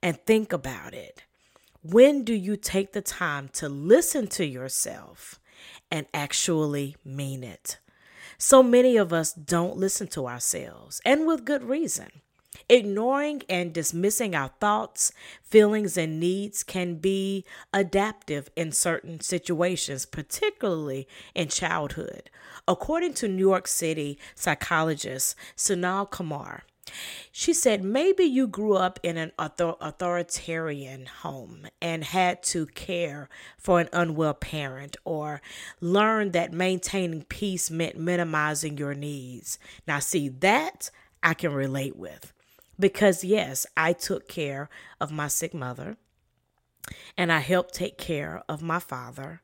and think about it. When do you take the time to listen to yourself and actually mean it? So many of us don't listen to ourselves, and with good reason. Ignoring and dismissing our thoughts, feelings and needs can be adaptive in certain situations, particularly in childhood, according to New York City psychologist Sunal Kumar. She said, "Maybe you grew up in an author- authoritarian home and had to care for an unwell parent or learned that maintaining peace meant minimizing your needs." Now see, that I can relate with because yes, I took care of my sick mother and I helped take care of my father.